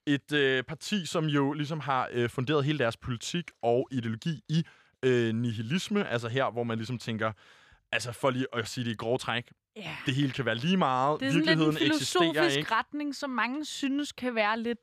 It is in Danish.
et øh, parti, som jo ligesom har øh, funderet hele deres politik og ideologi i nihilisme, altså her, hvor man ligesom tænker, altså for lige at sige det i grove træk, yeah. det hele kan være lige meget, virkeligheden eksisterer ikke. Det er en retning, som mange synes kan være